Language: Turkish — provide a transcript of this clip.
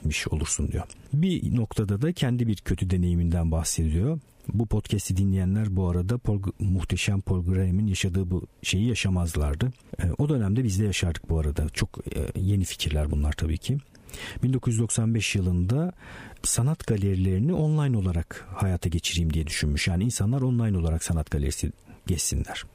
olursun diyor. Bir noktada da kendi bir kötü deneyiminden bahsediyor. Bu podcast'i dinleyenler, bu arada Paul, muhteşem Paul Graham'in yaşadığı bu şeyi yaşamazlardı. O dönemde biz de yaşardık bu arada. Çok yeni fikirler bunlar tabii ki. 1995 yılında sanat galerilerini online olarak hayata geçireyim diye düşünmüş. Yani insanlar online olarak sanat galerisi geçsinler.